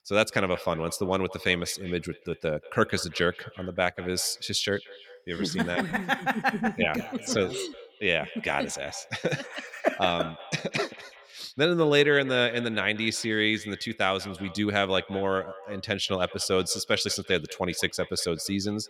so that's kind of a fun one it's the one with the famous image with the, the kirk is a jerk on the back of his his shirt you ever seen that yeah so yeah god his ass um Then in the later in the, in the nineties series in the two thousands, we do have like more intentional episodes, especially since they had the 26 episode seasons,